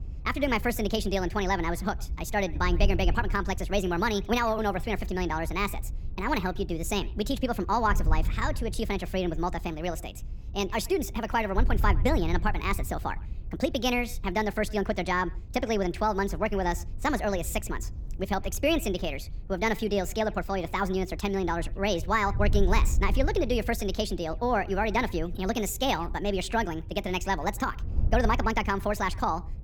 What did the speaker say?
After doing my first syndication deal in 2011, I was hooked. I started buying bigger and bigger apartment complexes, raising more money. We now own over $350 million in assets and i want to help you do the same we teach people from all walks of life how to achieve financial freedom with multifamily real estates and our students have acquired over 1.5 billion in apartment assets so far complete beginners have done their first deal and quit their job typically within 12 months of working with us some as early as six months we've helped experienced indicators who have done a few deals, scale their portfolio to 1,000 units or $10 million raised while working less. Now, if you're looking to do your first indication deal or you've already done a few and you're looking to scale, but maybe you're struggling to get to the next level, let's talk. Go to the forward slash call.